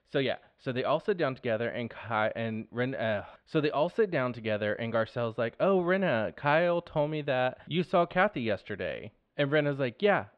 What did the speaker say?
so yeah, so they all sit down together and Kyle and Rena. Uh, so they all sit down together and Garcelle's like, "Oh, Rena, Kyle told me that you saw Kathy yesterday." And Rena's like, "Yeah,